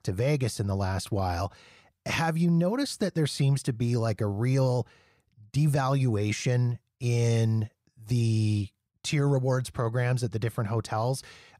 to Vegas in the last while. Have you noticed that there seems to be like a real devaluation in the tier rewards programs at the different hotels?